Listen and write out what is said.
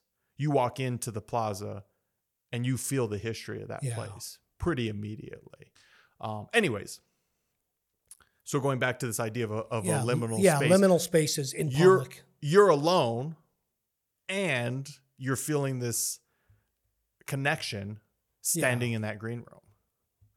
You walk into the plaza, and you feel the history of that yeah. place pretty immediately. Um, anyways, so going back to this idea of a, of yeah, a liminal, yeah, space. liminal spaces in public. You're, you're alone, and you're feeling this. Connection, standing yeah. in that green room.